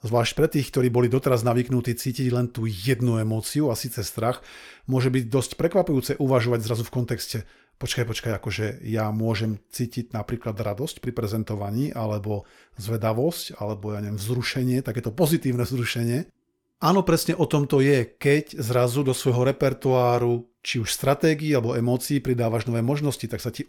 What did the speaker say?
zvlášť pre tých, ktorí boli doteraz naviknutí cítiť len tú jednu emóciu a síce strach, môže byť dosť prekvapujúce uvažovať zrazu v kontexte, počkaj, počkaj, akože ja môžem cítiť napríklad radosť pri prezentovaní, alebo zvedavosť, alebo ja neviem, vzrušenie, takéto pozitívne vzrušenie. Áno, presne o tom to je, keď zrazu do svojho repertoáru či už stratégií alebo emócií pridávaš nové možnosti, tak sa ti